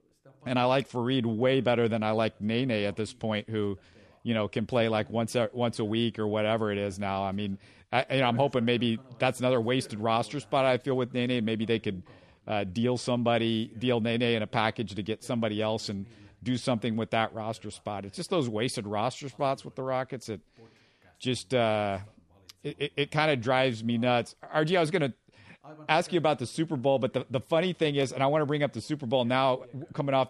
and I like Farid way better than I like Nene at this point who you know can play like once a once a week or whatever it is now I mean I, you know I'm hoping maybe that's another wasted roster spot I feel with Nene maybe they could uh, deal somebody deal nene in a package to get somebody else and do something with that roster spot It's just those wasted roster spots with the rockets that just uh it, it, it kind of drives me nuts, RG. I was gonna ask you about the Super Bowl, but the, the funny thing is, and I want to bring up the Super Bowl now, coming off